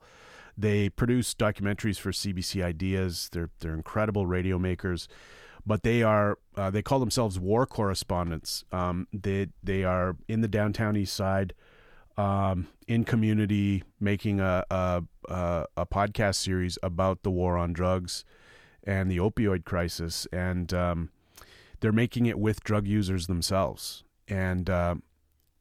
They produce documentaries for CBC Ideas. They're they're incredible radio makers, but they are uh, they call themselves war correspondents. Um they, they are in the downtown east side um, in community making a, a a podcast series about the war on drugs and the opioid crisis, and um, they're making it with drug users themselves. And uh,